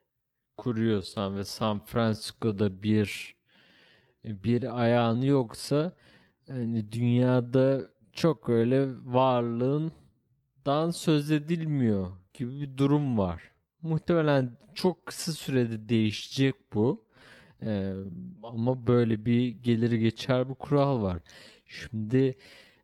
kuruyorsan ve San Francisco'da bir bir ayağın yoksa hani dünyada çok öyle varlığından söz edilmiyor gibi bir durum var. Muhtemelen çok kısa sürede değişecek bu. Ee, ama böyle bir gelir geçer bir kural var. Şimdi